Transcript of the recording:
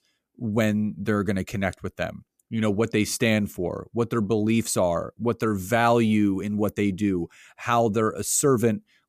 when they're going to connect with them. You know what they stand for, what their beliefs are, what their value in what they do, how they're a servant